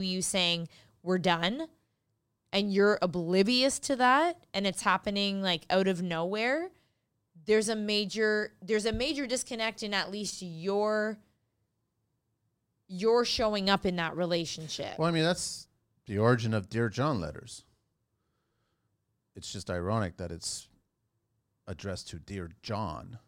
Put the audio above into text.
you saying we're done and you're oblivious to that and it's happening like out of nowhere there's a major there's a major disconnect in at least your your showing up in that relationship well i mean that's the origin of dear john letters it's just ironic that it's addressed to dear john